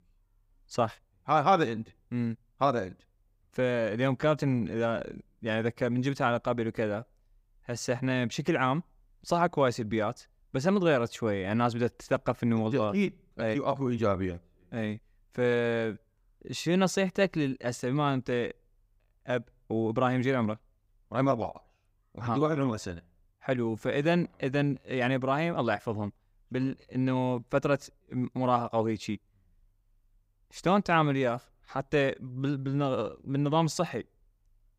صح هذا انت هذا انت فاليوم كارتن اذا يعني اذكر من جبتها على قبل وكذا هسه احنا بشكل عام صح اكو هاي سلبيات بس هم تغيرت شوي يعني الناس بدات تثقف انه والله اكيد اي اكو ايجابيه اي, أي. ف نصيحتك للاسف ما انت اب وابراهيم جيل عمره؟ ابراهيم اربعه واحد واحد سنه حلو فاذا اذا يعني ابراهيم الله يحفظهم انه فترة مراهقه وهيك شي شلون تعامل وياه حتى بالنظام الصحي؟